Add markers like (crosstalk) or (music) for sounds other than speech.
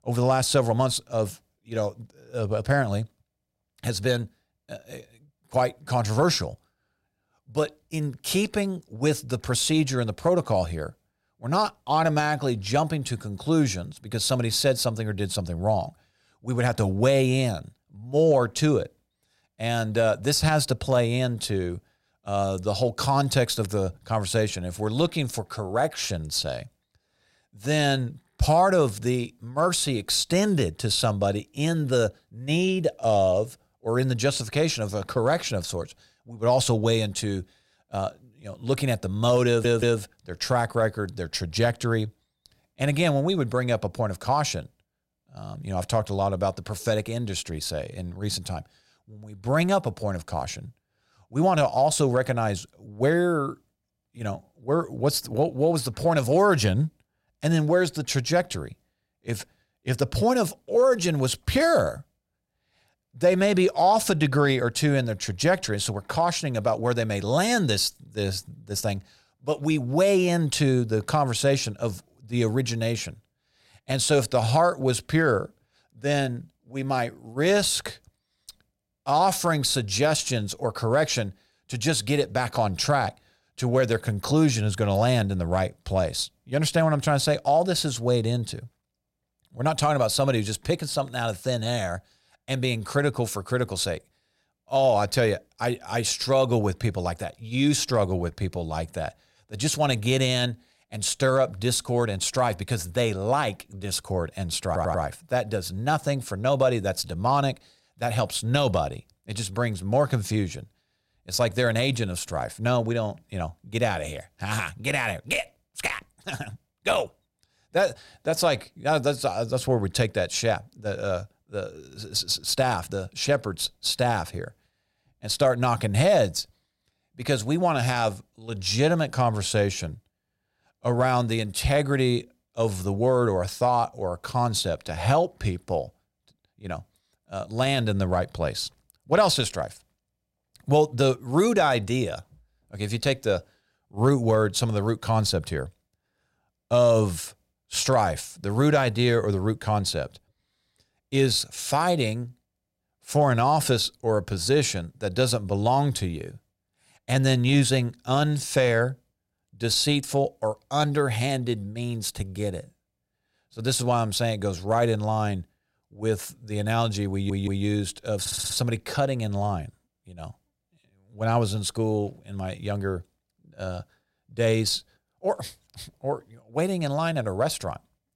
over the last several months of you know apparently has been quite controversial but in keeping with the procedure and the protocol here we're not automatically jumping to conclusions because somebody said something or did something wrong. We would have to weigh in more to it. And uh, this has to play into uh, the whole context of the conversation. If we're looking for correction, say, then part of the mercy extended to somebody in the need of or in the justification of a correction of sorts, we would also weigh into. Uh, you know, looking at the motive, their track record, their trajectory, and again, when we would bring up a point of caution, um, you know, I've talked a lot about the prophetic industry. Say in recent time, when we bring up a point of caution, we want to also recognize where, you know, where what's the, what, what was the point of origin, and then where's the trajectory? If if the point of origin was pure. They may be off a degree or two in their trajectory, so we're cautioning about where they may land this, this, this thing, but we weigh into the conversation of the origination. And so, if the heart was pure, then we might risk offering suggestions or correction to just get it back on track to where their conclusion is going to land in the right place. You understand what I'm trying to say? All this is weighed into. We're not talking about somebody who's just picking something out of thin air. And being critical for critical sake. Oh, I tell you, I, I struggle with people like that. You struggle with people like that. They just want to get in and stir up discord and strife because they like discord and strife that does nothing for nobody. That's demonic. That helps nobody. It just brings more confusion. It's like, they're an agent of strife. No, we don't, you know, get out of here, (laughs) get out of here, get Scott, (laughs) go. That that's like, that's, that's where we take that shaft. The, uh, the staff the shepherd's staff here and start knocking heads because we want to have legitimate conversation around the integrity of the word or a thought or a concept to help people you know uh, land in the right place what else is strife well the root idea okay if you take the root word some of the root concept here of strife the root idea or the root concept is fighting for an office or a position that doesn't belong to you and then using unfair deceitful or underhanded means to get it so this is why i'm saying it goes right in line with the analogy we used of somebody cutting in line you know when i was in school in my younger uh, days or or you know, waiting in line at a restaurant